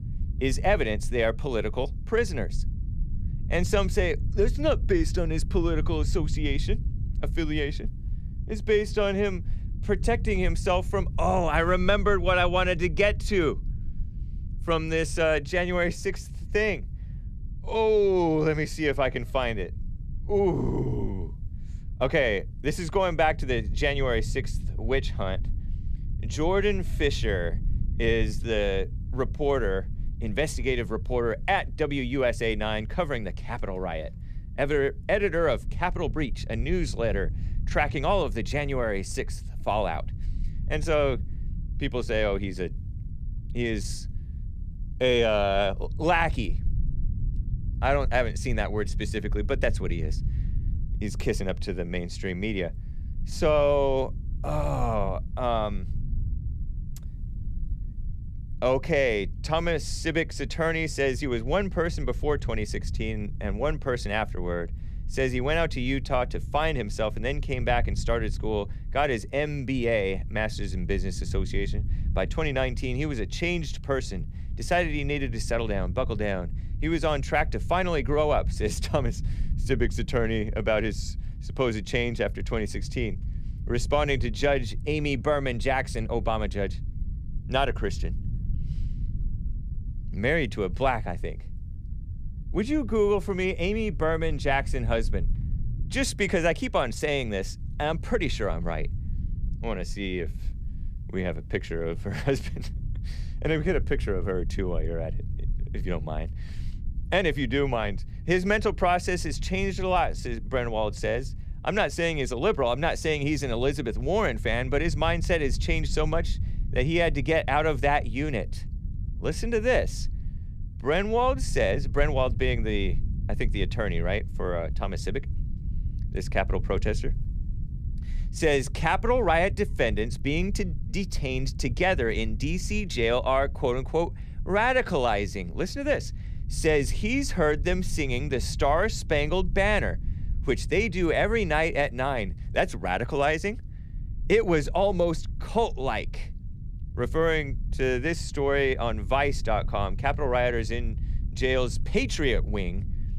is evidence they are political prisoners. And some say that's not based on his political association, affiliation. It's based on him protecting himself from. Oh, I remembered what I wanted to get to, from this uh, January sixth thing. Oh, let me see if I can find it. Ooh. Okay, this is going back to the January 6th witch hunt. Jordan Fisher is the reporter, investigative reporter at WUSA 9 covering the Capitol riot, editor of Capitol Breach, a newsletter tracking all of the January 6th fallout. And so people say, "Oh, he's a he is a uh, lackey." I don't I haven't seen that word specifically, but that's what he is. He's kissing up to the mainstream media. So, oh, um, okay. Thomas Sibick's attorney says he was one person before 2016 and one person afterward. Says he went out to Utah to find himself and then came back and started school, got his MBA, Masters in Business Association. By 2019, he was a changed person, decided he needed to settle down, buckle down. He was on track to finally grow up, says Thomas Sibick's attorney about his supposed change after 2016. Responding to Judge Amy Berman Jackson, Obama Judge, not a Christian, married to a black, I think. Would you Google for me Amy Berman Jackson husband? Just because I keep on saying this, and I'm pretty sure I'm right. I want to see if we have a picture of her husband. and if we get a picture of her too while you're at it, if you don't mind. And if you do mind. His mental process has changed a lot, Brenwald says. I'm not saying he's a liberal. I'm not saying he's an Elizabeth Warren fan, but his mindset has changed so much that he had to get out of that unit. Listen to this brenwald says brenwald being the i think the attorney right for uh, thomas sibick this capital protester says capital riot defendants being t- detained together in dc jail are quote-unquote radicalizing listen to this says he's heard them singing the star-spangled banner which they do every night at nine that's radicalizing it was almost cult-like Referring to this story on vice.com, capital rioters in jail's patriot wing